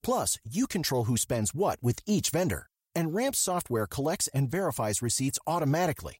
plus you control who spends what with each vendor and ramp's software collects and verifies receipts automatically